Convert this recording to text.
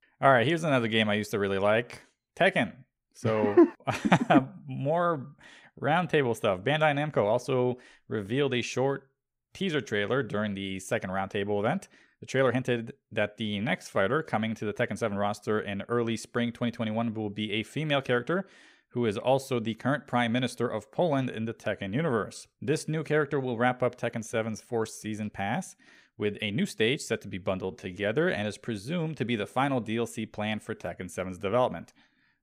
All right. Here's another game I used to really like Tekken. So, more roundtable stuff. Bandai Namco also revealed a short teaser trailer during the second roundtable event. The trailer hinted that the next fighter coming to the Tekken 7 roster in early spring 2021 will be a female character who is also the current Prime Minister of Poland in the Tekken universe. This new character will wrap up Tekken 7's fourth season pass with a new stage set to be bundled together and is presumed to be the final DLC planned for Tekken 7's development.